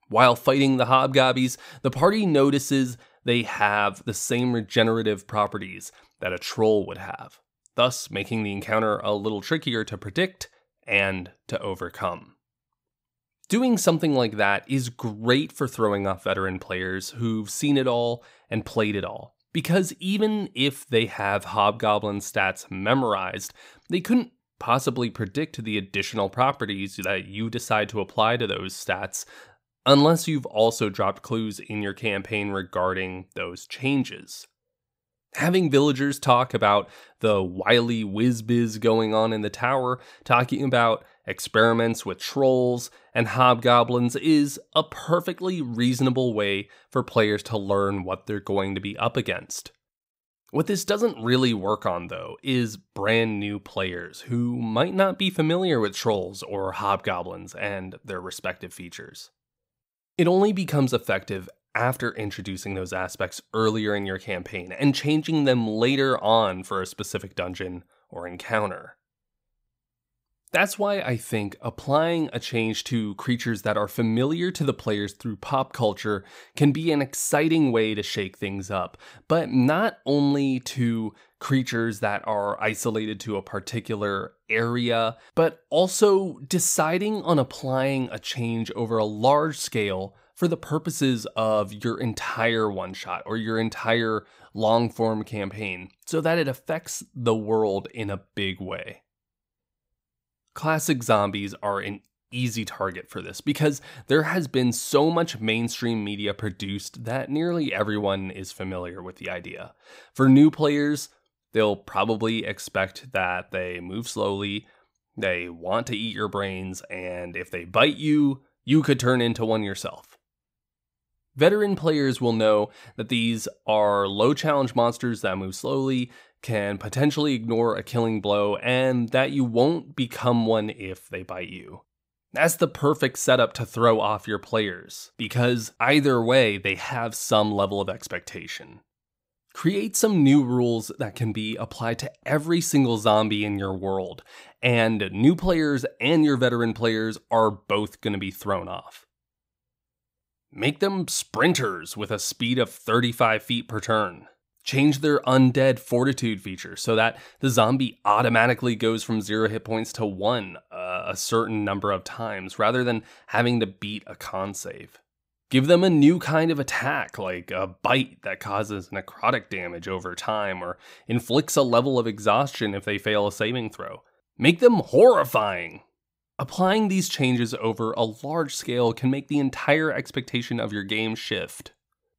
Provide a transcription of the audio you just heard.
while fighting the hobgobbies. The party notices they have the same regenerative properties that a troll would have, thus making the encounter a little trickier to predict and to overcome. Doing something like that is great for throwing off veteran players who've seen it all and played it all because even if they have hobgoblin stats memorized they couldn't possibly predict the additional properties that you decide to apply to those stats unless you've also dropped clues in your campaign regarding those changes having villagers talk about the wily wizbiz going on in the tower talking about Experiments with trolls and hobgoblins is a perfectly reasonable way for players to learn what they're going to be up against. What this doesn't really work on, though, is brand new players who might not be familiar with trolls or hobgoblins and their respective features. It only becomes effective after introducing those aspects earlier in your campaign and changing them later on for a specific dungeon or encounter. That's why I think applying a change to creatures that are familiar to the players through pop culture can be an exciting way to shake things up. But not only to creatures that are isolated to a particular area, but also deciding on applying a change over a large scale for the purposes of your entire one shot or your entire long form campaign so that it affects the world in a big way. Classic zombies are an easy target for this because there has been so much mainstream media produced that nearly everyone is familiar with the idea. For new players, they'll probably expect that they move slowly, they want to eat your brains, and if they bite you, you could turn into one yourself. Veteran players will know that these are low challenge monsters that move slowly. Can potentially ignore a killing blow and that you won't become one if they bite you. That's the perfect setup to throw off your players, because either way, they have some level of expectation. Create some new rules that can be applied to every single zombie in your world, and new players and your veteran players are both going to be thrown off. Make them sprinters with a speed of 35 feet per turn. Change their undead fortitude feature so that the zombie automatically goes from zero hit points to one uh, a certain number of times, rather than having to beat a con save. Give them a new kind of attack, like a bite that causes necrotic damage over time or inflicts a level of exhaustion if they fail a saving throw. Make them horrifying! Applying these changes over a large scale can make the entire expectation of your game shift.